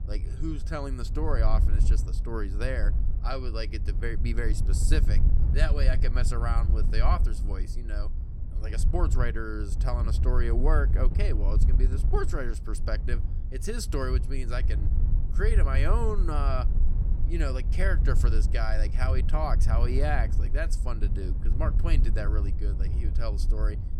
Like, who's telling the story? Often it's just the story's there. I would like it to be very specific. That way I can mess around with the author's voice. You know, like a sports writer is telling a story at work. Okay, well, it's going to be the sports writer's perspective. It's his story, which means I can create my own, uh, you know, like character for this guy, like how he talks, how he acts. Like, that's fun to do because Mark Twain did that really good. Like, he would tell the story,